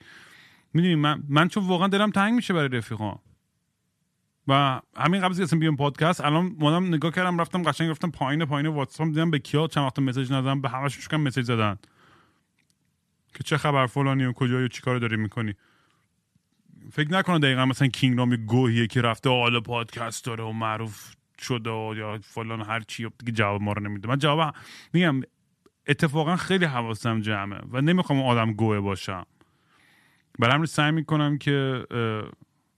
میدونی من من چون واقعا دلم تنگ میشه برای رفیقا و همین قبضی اصلا بیام پادکست الان مدام نگاه کردم رفتم قشنگ گفتم پایین پایین واتساپ دیدم به کیا چند وقت مسیج ندادم به همه زدن که چه خبر فلانی و کجایی و چیکار داری میکنی فکر نکنه دقیقا مثلا کینگ رامی گوهیه که رفته آله پادکست داره و معروف شده و یا فلان هر چی دیگه جواب ما رو نمیده من جواب میگم اتفاقا خیلی حواسم جمعه و نمیخوام آدم گوه باشم برام رو سعی میکنم